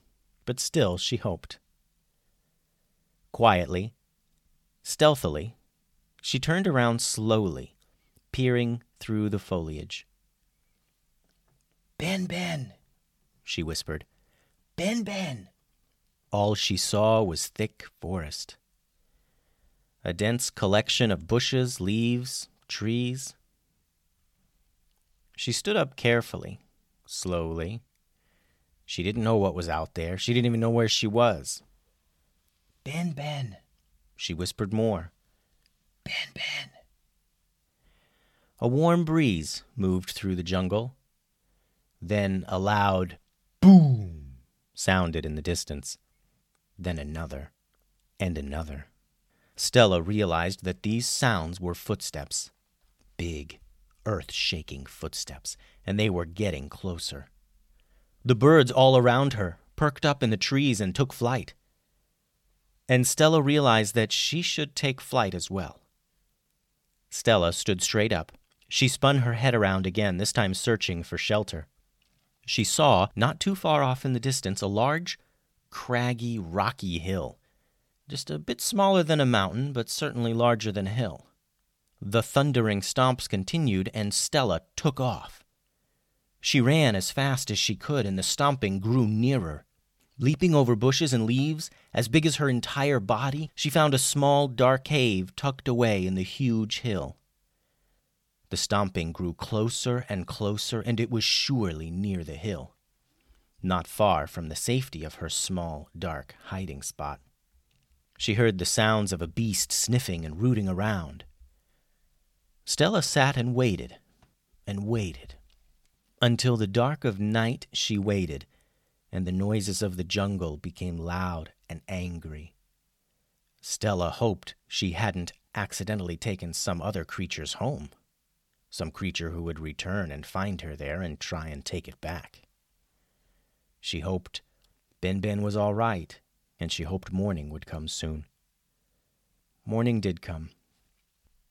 but still she hoped. Quietly, stealthily, she turned around slowly, peering through the foliage. Ben Ben, she whispered. Ben Ben. All she saw was thick forest a dense collection of bushes, leaves, trees. She stood up carefully, slowly. She didn't know what was out there, she didn't even know where she was. Ben Ben, she whispered more. Ben, ben. A warm breeze moved through the jungle. Then a loud boom sounded in the distance. Then another and another. Stella realized that these sounds were footsteps big, earth shaking footsteps, and they were getting closer. The birds all around her perked up in the trees and took flight. And Stella realized that she should take flight as well. Stella stood straight up. She spun her head around again, this time searching for shelter. She saw, not too far off in the distance, a large, craggy, rocky hill. Just a bit smaller than a mountain, but certainly larger than a hill. The thundering stomps continued, and Stella took off. She ran as fast as she could, and the stomping grew nearer. Leaping over bushes and leaves as big as her entire body, she found a small dark cave tucked away in the huge hill. The stomping grew closer and closer and it was surely near the hill, not far from the safety of her small dark hiding spot. She heard the sounds of a beast sniffing and rooting around. Stella sat and waited and waited. Until the dark of night she waited. And the noises of the jungle became loud and angry. Stella hoped she hadn't accidentally taken some other creatures home, some creature who would return and find her there and try and take it back. She hoped Ben Ben was all right, and she hoped morning would come soon. Morning did come.